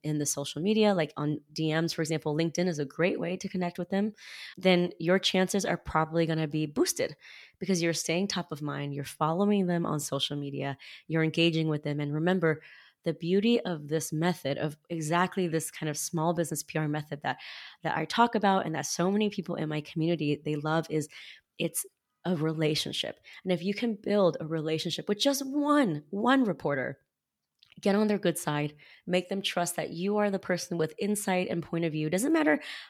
in the social media, like on DMs, for example, LinkedIn is a great way to connect with them, then your chances are probably gonna be boosted because you're staying top of mind. You're following them on social media, you're engaging with them. And remember, the beauty of this method of exactly this kind of small business pr method that, that i talk about and that so many people in my community they love is it's a relationship and if you can build a relationship with just one one reporter get on their good side make them trust that you are the person with insight and point of view it doesn't matter